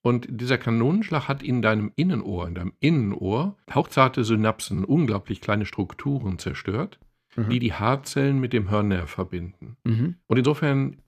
und dieser Kanonenschlag hat in deinem Innenohr, in deinem Innenohr hauchzarte Synapsen, unglaublich kleine Strukturen zerstört. Mhm. die die Haarzellen mit dem Hörner verbinden. Mhm. Und insofern